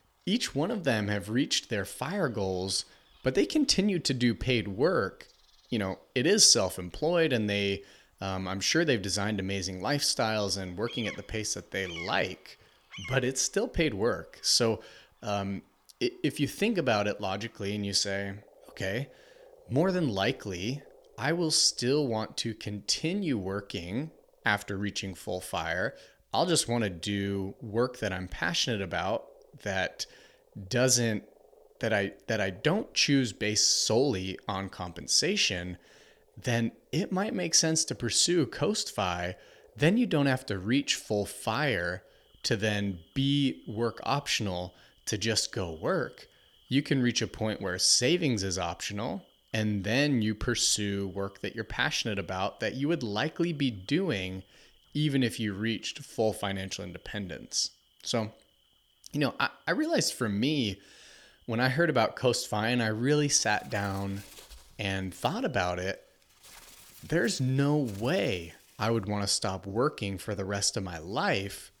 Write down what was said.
Each one of them have reached their fire goals, but they continue to do paid work. You know, it is self employed, and they um, I'm sure they've designed amazing lifestyles and working at the pace that they like, but it's still paid work. So um, if you think about it logically and you say okay more than likely i will still want to continue working after reaching full fire i'll just want to do work that i'm passionate about that doesn't that i that i don't choose based solely on compensation then it might make sense to pursue coast fire then you don't have to reach full fire to then be work optional to just go work, you can reach a point where savings is optional and then you pursue work that you're passionate about that you would likely be doing even if you reached full financial independence. So, you know, I, I realized for me, when I heard about Coast Fine, I really sat down and thought about it. There's no way I would want to stop working for the rest of my life.